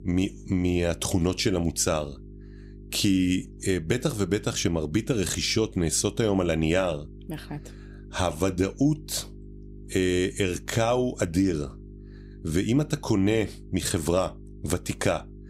מ- מהתכונות של המוצר. כי אה, בטח ובטח שמרבית הרכישות נעשות היום על הנייר, אחת. הוודאות אה, ערכה הוא אדיר. ואם אתה קונה מחברה ותיקה,